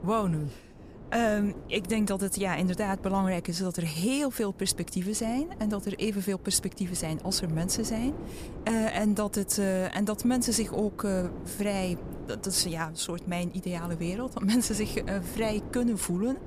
Wow, nu. Uh, ik denk dat het ja, inderdaad belangrijk is dat er heel veel perspectieven zijn en dat er evenveel perspectieven zijn als er mensen zijn. Uh, en, dat het, uh, en dat mensen zich ook uh, vrij, dat is ja, een soort mijn ideale wereld, dat mensen zich uh, vrij kunnen voelen